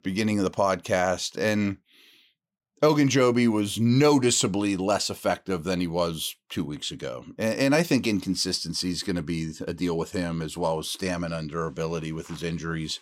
beginning of the podcast and Ogunjobi was noticeably less effective than he was two weeks ago, and, and I think inconsistency is going to be a deal with him as well as stamina and durability with his injuries.